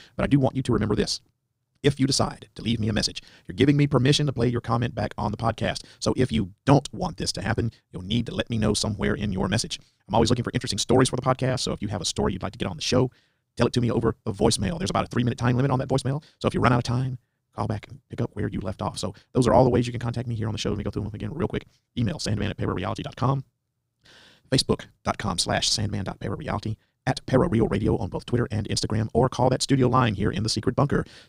but I do want you to remember this if you decide to leave me a message you're giving me permission to play your comment back on the podcast. So, if you don't want this to happen, you'll need to let me know somewhere in your message. I'm always looking for interesting stories for the podcast. So, if you have a story you'd like to get on the show, tell it to me over the voicemail. There's about a three minute time limit on that voicemail. So, if you run out of time, call back and pick up where you left off. So, those are all the ways you can contact me here on the show. Let me go through them again real quick. Email sandman at parareality.com, facebook.com slash sandman.parareality, at Parareal Radio on both Twitter and Instagram, or call that studio line here in the secret bunker, 615-692-1170.